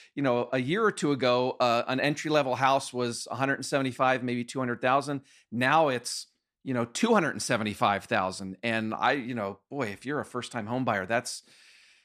you know a year or two ago uh, an entry-level house was 175 maybe 200000 now it's you know 275000 and i you know boy if you're a first-time homebuyer that's